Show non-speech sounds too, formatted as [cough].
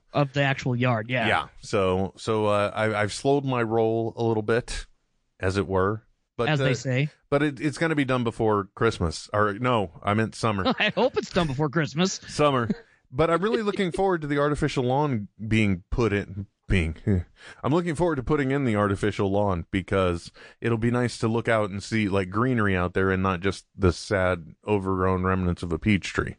of the actual yard, yeah, yeah. So so uh, I I've slowed my roll a little bit, as it were. But as uh, they say, but it's going to be done before Christmas. Or no, I meant summer. [laughs] I hope it's done before Christmas, summer. But I'm really looking [laughs] forward to the artificial lawn being put in. Being. i'm looking forward to putting in the artificial lawn because it'll be nice to look out and see like greenery out there and not just the sad overgrown remnants of a peach tree